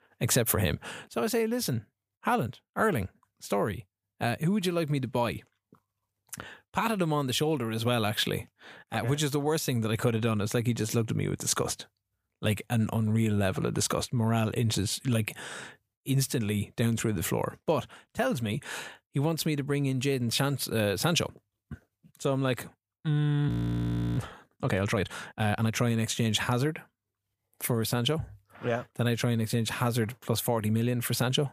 except for him. So I say, listen, Haaland, Erling, Story, uh, who would you like me to buy? Patted him on the shoulder as well, actually, okay. uh, which is the worst thing that I could have done. It's like he just looked at me with disgust. Like an unreal level of disgust. Morale inches like instantly down through the floor. But tells me he wants me to bring in Jadon Sancho. So I'm like, "Mm, okay, I'll try it. Uh, And I try and exchange Hazard for Sancho. Yeah. Then I try and exchange Hazard plus forty million for Sancho.